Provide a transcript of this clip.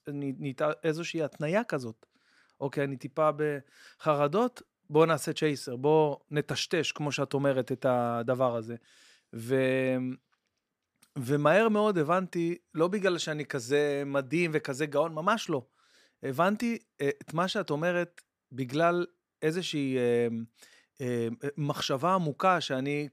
איזושהי התניה כזאת. אוקיי, okay, אני טיפה בחרדות, בוא נעשה צ'ייסר, בוא נטשטש, כמו שאת אומרת, את הדבר הזה. ו... ומהר מאוד הבנתי, לא בגלל שאני כזה מדהים וכזה גאון, ממש לא. הבנתי את מה שאת אומרת, בגלל איזושהי מחשבה עמוקה שאני